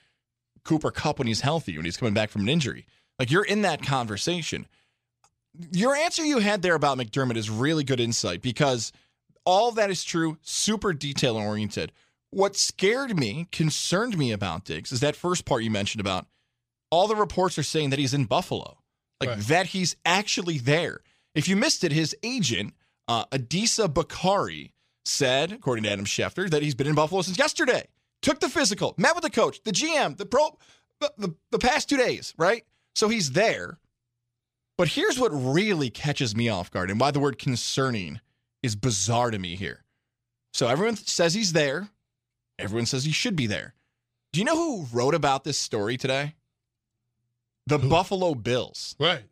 Cooper Cup when he's healthy, when he's coming back from an injury. Like you're in that conversation. Your answer you had there about McDermott is really good insight because all that is true, super detail oriented. What scared me, concerned me about Diggs is that first part you mentioned about all the reports are saying that he's in Buffalo, like right. that he's actually there. If you missed it, his agent, uh, Adisa Bakari, said, according to Adam Schefter, that he's been in Buffalo since yesterday. Took the physical, met with the coach, the GM, the pro, the, the, the past two days, right? So he's there. But here's what really catches me off guard and why the word concerning is bizarre to me here. So everyone th- says he's there. Everyone says he should be there. Do you know who wrote about this story today? The Ooh. Buffalo Bills. Right.